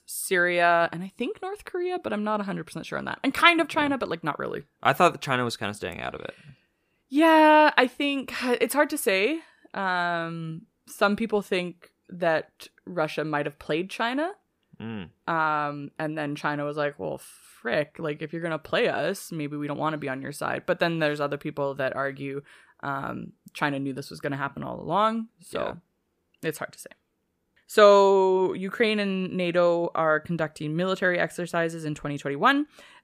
Syria, and I think North Korea, but I'm not 100% sure on that. And kind of China, yeah. but like not really. I thought that China was kind of staying out of it yeah i think it's hard to say um some people think that russia might have played china mm. um and then china was like well frick like if you're gonna play us maybe we don't want to be on your side but then there's other people that argue um china knew this was gonna happen all along so yeah. it's hard to say so ukraine and nato are conducting military exercises in